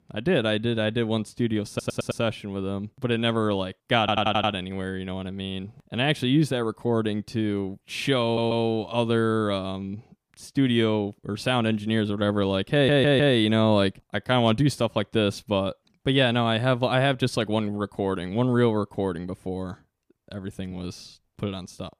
i did i did i did one studio session with him but it never like got anywhere you know what i mean and i actually used that recording to show other um, studio or sound engineers or whatever like hey you know like i kind of want to do stuff like this but but yeah no i have i have just like one recording one real recording before everything was Put it on stuff,